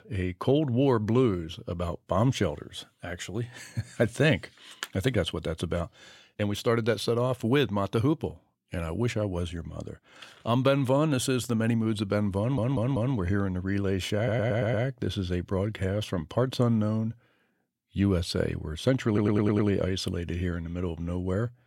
a Cold War blues about bomb shelters, actually, I think. I think that's what that's about. And we started that set off with Mata Hoople. And I wish I was your mother. I'm Ben Vaughn. This is The Many Moods of Ben Von. We're here in the Relay Shack. This is a broadcast from Parts Unknown, USA. We're centrally isolated here in the middle of nowhere